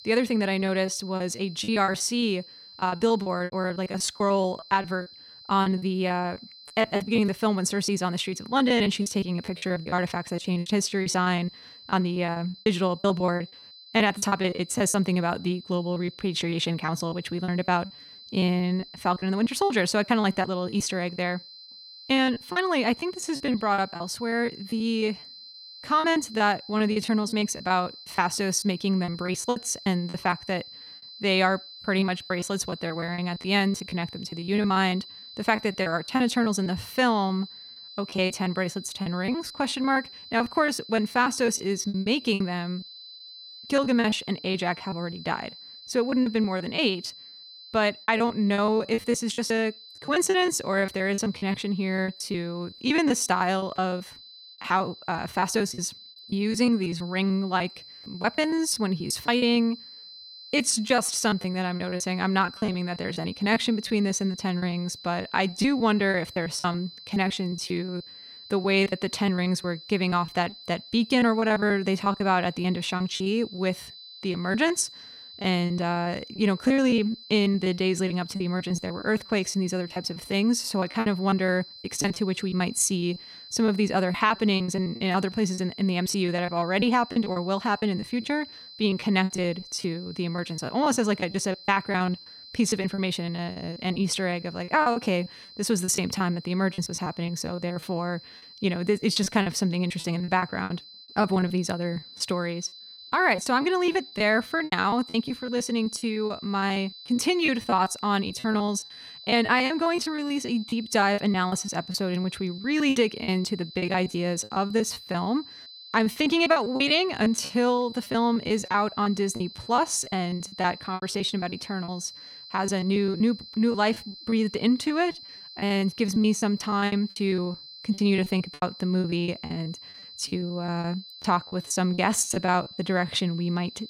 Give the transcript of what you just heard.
the other thing that i noticed was a grc uh billboard or like a scroll advert on the uh at the beginning of the film, when Cersei's on the streets of London and she's taking a picture of the artifacts that changed history sign on the uh, digital billboard. And at the top, it, it says something about the Global Repatriation Council, which we learned about in Falcon and the Winter Soldier. So I kind of like that little Easter egg there. And finally, I think this has been brought up elsewhere the comment that one of the Eternals makes about Fastos making them bracelets and the fact that they are pretty much bracelets what they're wearing at the end to connect them to the unimind the fact that there are 10 eternals in the film okay 10 bracelets 10 rings question mark now of course when fastos is making them gilgamesh and ajax have already died so it wouldn't have been more than eight but i don't know if this is just a coincidence or if there is some connection here to even the style of how uh, fastos is using these ring-like weapons when he's fighting it's just something that I'm noticing. I'm not claiming that there's any connection between this and the Ten Rings, but I do wonder if there's some connection to the way that the Ten Rings were giving off that that beacon or whatever they talk about at the end of Shang-Chi with the emergence. And uh, you know, clearly in the days leading up to the emergence, there were earthquakes and these other types of things. So I kind of wonder the extent to which we might see some of these other happenings in, in other places in, in the MCU that have already happened or will happen in the future, being connected to the emergence. Almost as like a, just a background piece of information, a, an Easter egg of like, oh, okay, this was the same time that the emergence was happening. So therefore, you know, th- it's just kind of something interesting in the background of one of these other stories. All right, so I'm going to leave it there for now. Thank you for listening to my continued thoughts on Eternals. And I am going to release a deep dive analysis episode in which we really dig into the big ideas of this film. I'm thinking about waiting until the film is out on Disney Plus and that conversation about Eternals has a new new new life breathed into it and gives me some time to continue to think about the movie and to uh, talk with some guests about the direction we might